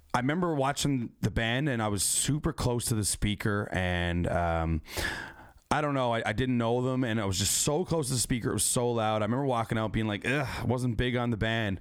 I remember watching the band, and I was super close to the speaker. And. Um, I don't know. I, I didn't know them, and it was just so close to the speaker; it was so loud. I remember walking out, being like, Ugh, "Wasn't big on the band."